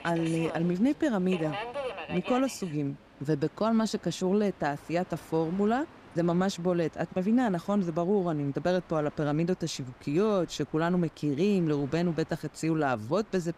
על, על מבנה פירמידה, מכל הסוגים, ובכל מה שקשור לתעשיית הפורמולה, זה ממש בולט. את מבינה, נכון? זה ברור, אני מדברת פה על הפירמידות השיווקיות, שכולנו מכירים, לרובנו בטח הציעו לעבוד בזה